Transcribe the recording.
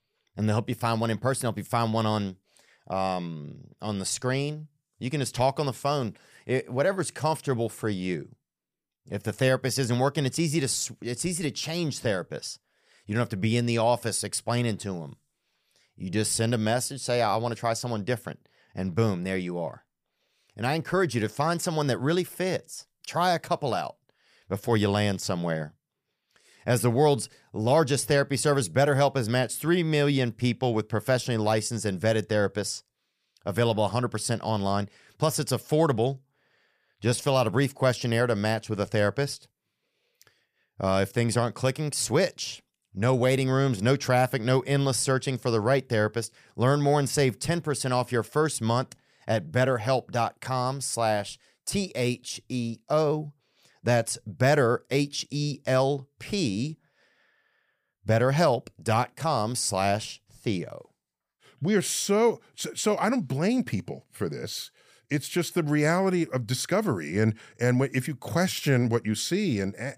and they will help you find one in person. They'll help you find one on, um, on the screen. You can just talk on the phone. It, whatever's comfortable for you. If the therapist isn't working, it's easy to it's easy to change therapists. You don't have to be in the office explaining to them. You just send a message, say I want to try someone different, and boom, there you are. And I encourage you to find someone that really fits. Try a couple out before you land somewhere as the world's largest therapy service betterhelp has matched 3 million people with professionally licensed and vetted therapists available 100% online plus it's affordable just fill out a brief questionnaire to match with a therapist uh, if things aren't clicking switch no waiting rooms no traffic no endless searching for the right therapist learn more and save 10% off your first month at betterhelp.com slash t-h-e-o that's better help slash theo we're so so i don't blame people for this it's just the reality of discovery and and if you question what you see and